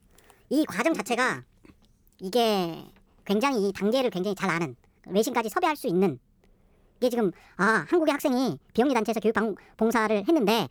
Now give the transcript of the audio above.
이 과정 자체가 이게 굉장히 이 단계를 굉장히 잘 아는, 외신까지 섭외할 수 있는, 이게 지금, 아, 한국의 학생이 비영리단체에서 교육방, 봉사를 했는데,